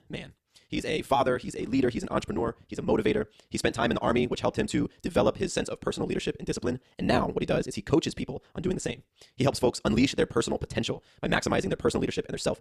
man. He's a father, he's a leader, he's an entrepreneur, he's a motivator. He spent time in the army, which helped him to develop his sense of personal leadership and discipline. And now, what he does is he coaches people on doing the same. He helps folks unleash their personal potential by maximizing their personal leadership and their self